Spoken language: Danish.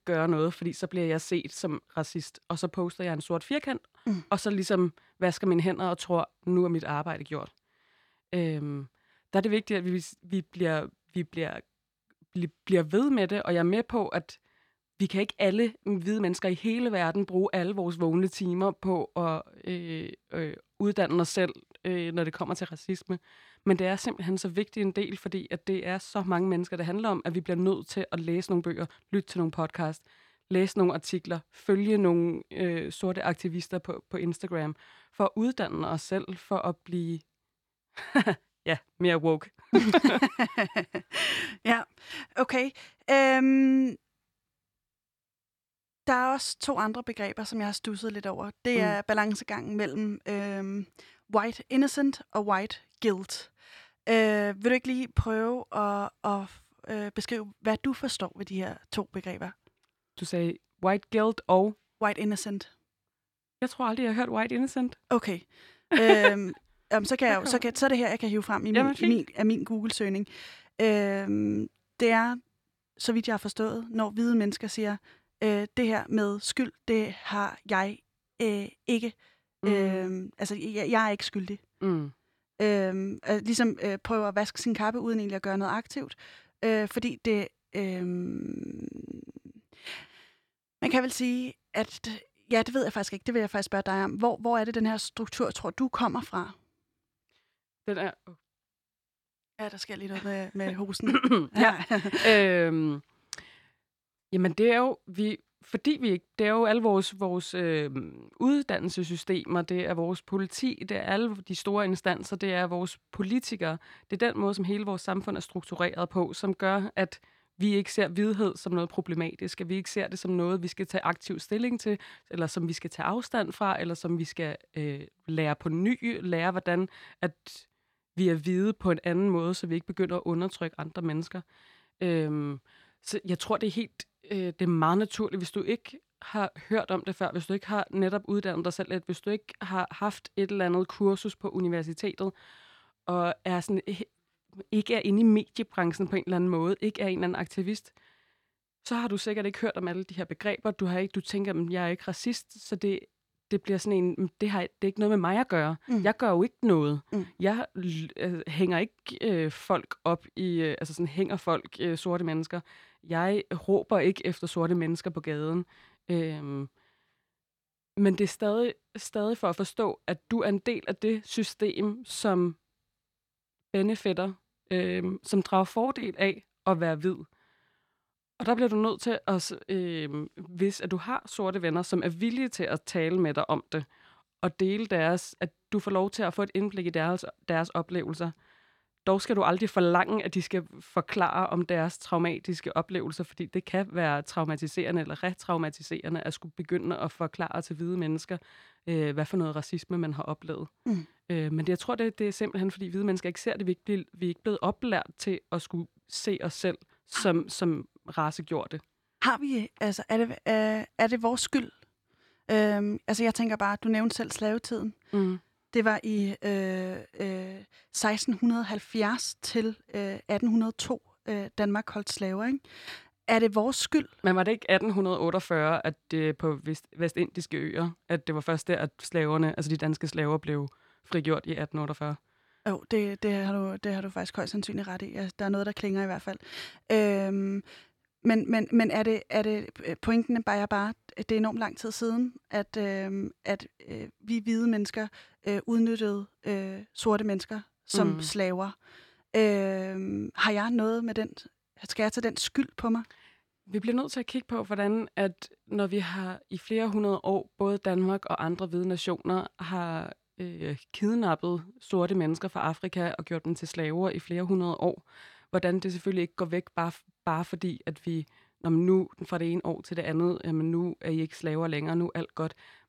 gøre noget, fordi så bliver jeg set som racist, og så poster jeg en sort firkant, mm. og så ligesom vasker mine hænder og tror, at nu er mit arbejde gjort. Øhm, der er det vigtigt, at vi, vi, bliver, vi, bliver, vi bliver ved med det, og jeg er med på, at vi kan ikke alle hvide mennesker i hele verden bruge alle vores vågne timer på at øh, øh, uddanne os selv, øh, når det kommer til racisme. Men det er simpelthen så vigtig en del, fordi at det er så mange mennesker, det handler om, at vi bliver nødt til at læse nogle bøger, lytte til nogle podcasts, læse nogle artikler, følge nogle øh, sorte aktivister på, på Instagram, for at uddanne os selv, for at blive. ja, mere woke. Ja, yeah. okay. Um... Der er også to andre begreber, som jeg har stusset lidt over. Det er mm. balancegangen mellem øhm, white innocent og white guilt. Øh, vil du ikke lige prøve at, at øh, beskrive, hvad du forstår ved de her to begreber? Du sagde white guilt og? White innocent. Jeg tror aldrig, jeg har hørt white innocent. Okay. øhm, så kan, jeg, så kan så er det her, jeg kan hive frem i ja, min, min, af min Google-søgning. Øhm, det er, så vidt jeg har forstået, når hvide mennesker siger... Det her med skyld, det har jeg øh, ikke. Mm. Øh, altså, jeg, jeg er ikke skyldig. Mm. Øh, ligesom øh, prøver at vaske sin kappe uden egentlig at gøre noget aktivt. Øh, fordi det. Øh, man kan vel sige, at. Ja, det ved jeg faktisk ikke. Det vil jeg faktisk spørge dig om. Hvor, hvor er det den her struktur, tror du, kommer fra? Den er. Oh. Ja, der skal lige noget med hosen. ja, Jamen, det er jo, vi, fordi vi ikke, det er jo alle vores, vores øh, uddannelsessystemer, det er vores politi, det er alle de store instanser, det er vores politikere. Det er den måde, som hele vores samfund er struktureret på, som gør, at vi ikke ser vidhed som noget problematisk, at vi ikke ser det som noget, vi skal tage aktiv stilling til, eller som vi skal tage afstand fra, eller som vi skal øh, lære på ny, lære hvordan, at vi er hvide på en anden måde, så vi ikke begynder at undertrykke andre mennesker. Øh, så jeg tror, det er helt det er meget naturligt, hvis du ikke har hørt om det før, hvis du ikke har netop uddannet dig selv, at hvis du ikke har haft et eller andet kursus på universitetet, og er sådan, ikke er inde i mediebranchen på en eller anden måde, ikke er en eller anden aktivist, så har du sikkert ikke hørt om alle de her begreber. Du, har ikke, du tænker, at jeg er ikke racist, så det det bliver sådan en... Det har det er ikke noget med mig at gøre. Mm. Jeg gør jo ikke noget. Mm. Jeg altså, hænger ikke øh, folk op i. Altså sådan hænger folk øh, sorte mennesker. Jeg råber ikke efter sorte mennesker på gaden. Øhm, men det er stadig, stadig for at forstå, at du er en del af det system, som benefitter, øhm, som drager fordel af at være hvid. Og der bliver du nødt til, at, øh, hvis at du har sorte venner, som er villige til at tale med dig om det, og dele deres, at du får lov til at få et indblik i deres, deres oplevelser, dog skal du aldrig forlange, at de skal forklare om deres traumatiske oplevelser, fordi det kan være traumatiserende eller ret traumatiserende at skulle begynde at forklare til hvide mennesker, øh, hvad for noget racisme man har oplevet. Mm. Øh, men jeg tror, det, det er simpelthen fordi hvide mennesker ikke ser det Vi er ikke blevet oplært til at skulle se os selv som. som rase gjorde det? Har vi? Altså, er det, er, er det vores skyld? Øhm, altså, jeg tænker bare, du nævnte selv slavetiden. Mm. Det var i øh, øh, 1670 til øh, 1802. Øh, Danmark holdt slaver, ikke? Er det vores skyld? Men var det ikke 1848, at det på vist, Vestindiske øer, at det var først der, at slaverne, altså de danske slaver, blev frigjort i 1848? Jo, det, det, har, du, det har du faktisk højst sandsynligt ret i. Altså, der er noget, der klinger i hvert fald. Øhm, men, men, men er det, er det, pointen er bare, at det er enormt lang tid siden, at, øh, at øh, vi hvide mennesker øh, udnyttede øh, sorte mennesker som mm. slaver. Øh, har jeg noget med den? Skal jeg tage den skyld på mig? Vi bliver nødt til at kigge på, hvordan at når vi har i flere hundrede år, både Danmark og andre hvide nationer, har øh, kidnappet sorte mennesker fra Afrika og gjort dem til slaver i flere hundrede år, hvordan det selvfølgelig ikke går væk bare... For, bare fordi, at vi når nu fra det ene år til det andet, jamen nu er I ikke slaver længere, nu alt godt.